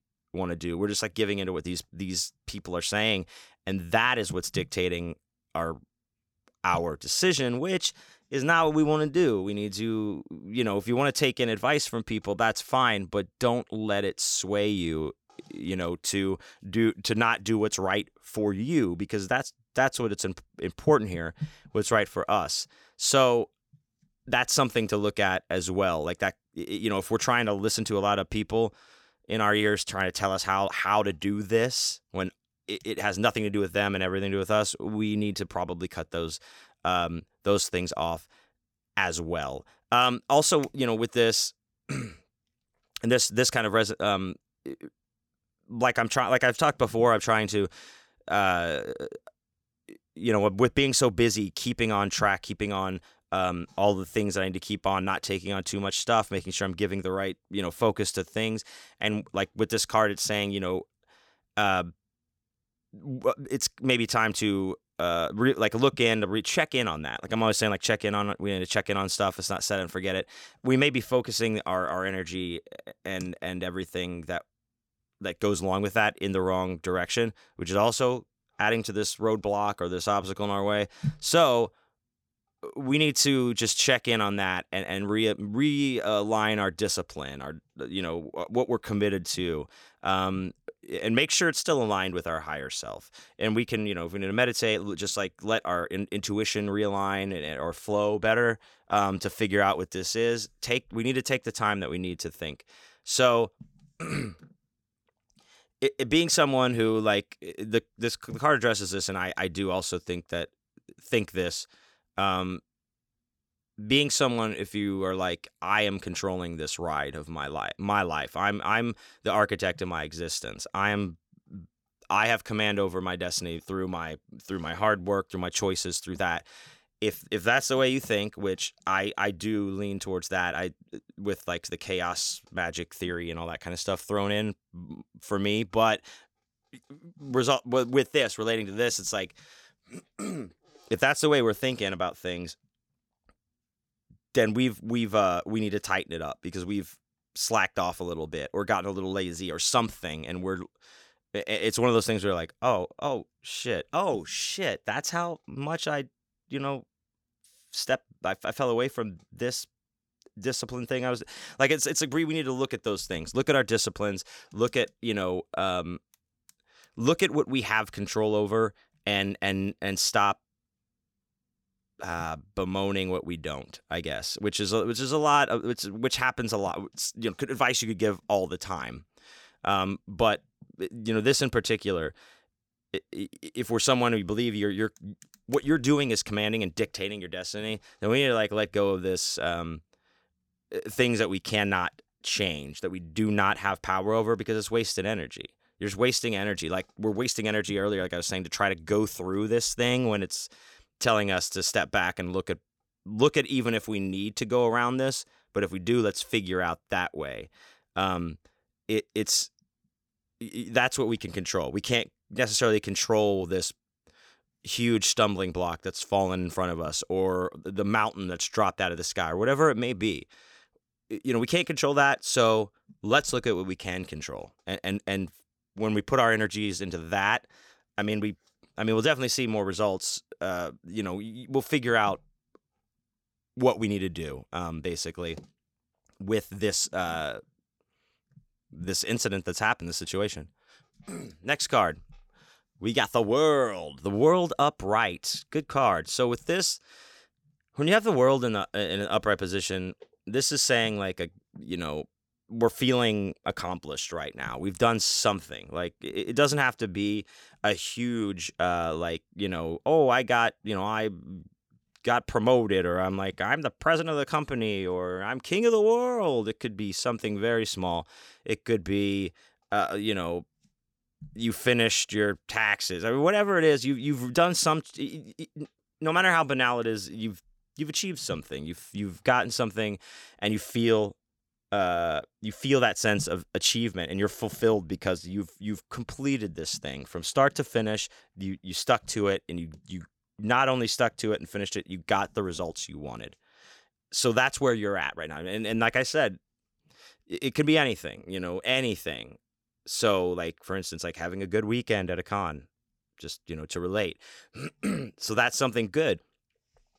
want to do we're just like giving into what these these people are saying and that is what's dictating our our decision which is not what we want to do we need to you know if you want to take in advice from people that's fine but don't let it sway you you know to do to not do what's right for you because that's that's what it's imp- important here what's right for us so that's something to look at as well like that you know if we're trying to listen to a lot of people in our ears, trying to tell us how, how to do this when it, it has nothing to do with them and everything to do with us, we need to probably cut those, um, those things off as well. Um, also, you know, with this and this, this kind of, res- um, like I'm trying, like I've talked before, I'm trying to, uh, you know, with being so busy, keeping on track, keeping on, um, all the things that I need to keep on not taking on too much stuff, making sure I'm giving the right, you know, focus to things. And like with this card, it's saying you know, uh, it's maybe time to uh, re- like look in to re- check in on that. Like I'm always saying, like check in on. We need to check in on stuff. It's not set and forget it. We may be focusing our our energy and and everything that that goes along with that in the wrong direction, which is also adding to this roadblock or this obstacle in our way. So we need to just check in on that and, and realign re- our discipline, our you know, what we're committed to. Um, and make sure it's still aligned with our higher self. And we can, you know, if we need to meditate just like let our in- intuition realign and, or flow better um, to figure out what this is. take we need to take the time that we need to think. So it, it, being someone who like the this the card addresses this, and I, I do also think that think this. Um being someone if you are like I am controlling this ride of my life my life i'm I'm the architect of my existence I'm I have command over my destiny through my through my hard work through my choices through that if if that's the way you think, which I I do lean towards that I with like the chaos magic theory and all that kind of stuff thrown in for me but result with this relating to this it's like. If that's the way we're thinking about things, then we've we've uh, we need to tighten it up because we've slacked off a little bit or gotten a little lazy or something, and we're. It's one of those things where you're like, oh, oh shit, oh shit, that's how much I, you know, step. I, I fell away from this discipline thing. I was like, it's it's agreed. Like we need to look at those things. Look at our disciplines. Look at you know, um, look at what we have control over, and and and stop uh bemoaning what we don't i guess which is which is a lot of which, which happens a lot it's, you know advice you could give all the time um but you know this in particular if we're someone who we believe you're you're what you're doing is commanding and dictating your destiny then we need to like let go of this um things that we cannot change that we do not have power over because it's wasted energy you're just wasting energy like we're wasting energy earlier like i was saying to try to go through this thing when it's Telling us to step back and look at, look at even if we need to go around this. But if we do, let's figure out that way. um it, It's it, that's what we can control. We can't necessarily control this huge stumbling block that's fallen in front of us, or the mountain that's dropped out of the sky, or whatever it may be. You know, we can't control that. So let's look at what we can control. And and, and when we put our energies into that, I mean we, I mean we'll definitely see more results. Uh, you know we'll figure out what we need to do um, basically with this uh, this incident that's happened this situation next card we got the world the world upright good card so with this when you have the world in, the, in an upright position this is saying like a you know we're feeling accomplished right now. We've done something. Like it doesn't have to be a huge uh, like, you know, oh, I got, you know, I got promoted or I'm like I'm the president of the company or I'm king of the world. It could be something very small. It could be uh, you know, you finished your taxes. I mean whatever it is, you you've done some no matter how banal it is, you've you've achieved something. You have you've gotten something and you feel uh, you feel that sense of achievement, and you're fulfilled because you've you've completed this thing from start to finish. You you stuck to it, and you you not only stuck to it and finished it, you got the results you wanted. So that's where you're at right now. And, and like I said, it, it can be anything, you know, anything. So like for instance, like having a good weekend at a con, just you know, to relate. so that's something good.